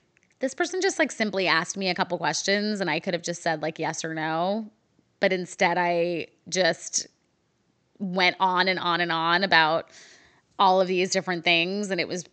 this person just like simply asked me a couple questions and I could have just said like yes or no but instead I just went on and on and on about all of these different things and it was